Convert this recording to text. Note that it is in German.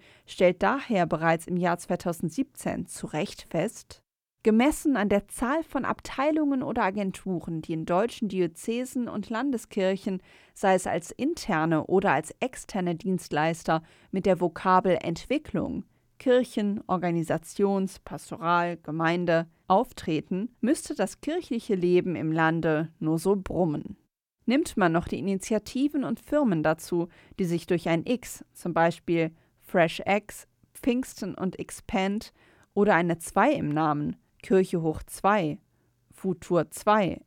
stellt daher bereits im Jahr 2017 zu Recht fest, Gemessen an der Zahl von Abteilungen oder Agenturen, die in deutschen Diözesen und Landeskirchen, sei es als interne oder als externe Dienstleister mit der Vokabel Entwicklung, Kirchen, Organisations, Pastoral, Gemeinde auftreten, müsste das kirchliche Leben im Lande nur so brummen. Nimmt man noch die Initiativen und Firmen dazu, die sich durch ein X, zum Beispiel Fresh X, Pfingsten und Xpand oder eine 2 im Namen, Kirche hoch 2, Futur 2